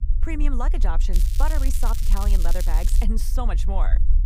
premium luggage options, buttery soft Italian leather bags, and so much more.